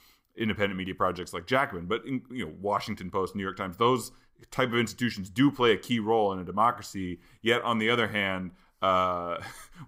independent media projects like Jackman but in, you know Washington Post New York Times those type of institutions do play a key role in a democracy yet on the other hand.